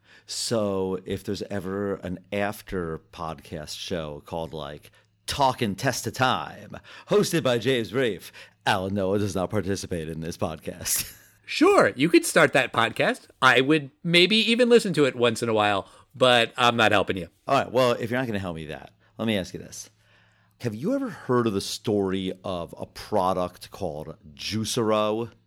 So, if there's ever an after podcast show called like "Talk and Test the Time," hosted by James Rafe, Alan Noah does not participate in this podcast. Sure, you could start that podcast. I would maybe even listen to it once in a while, but I'm not helping you. All right. Well, if you're not going to help me, that let me ask you this: Have you ever heard of the story of a product called Juicero?